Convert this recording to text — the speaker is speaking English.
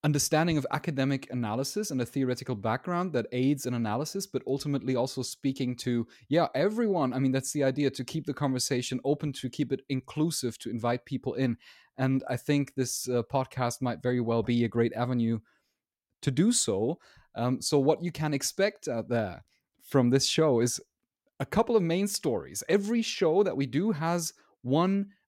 understanding of academic analysis and a theoretical background that aids in analysis but ultimately also speaking to yeah everyone i mean that's the idea to keep the conversation open to keep it inclusive to invite people in and i think this uh, podcast might very well be a great avenue to do so um, so what you can expect out there from this show is a couple of main stories every show that we do has one